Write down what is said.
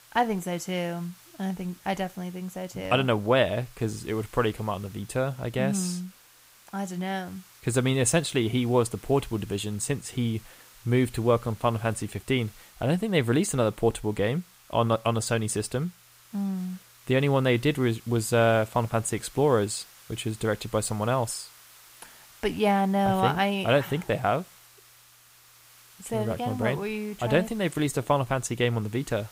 I think so too. I think I definitely think so too. I don't know where, because it would probably come out on the Vita, I guess. Mm. I don't know. Because I mean, essentially, he was the portable division. Since he moved to work on Final Fantasy Fifteen, and I don't think they've released another portable game on on a Sony system. Mm. The only one they did was was uh, Final Fantasy Explorers, which was directed by someone else. But yeah, no, I, think, I. I don't think they have. So again, to what were you? Trying I don't th- think they've released a Final Fantasy game on the Vita.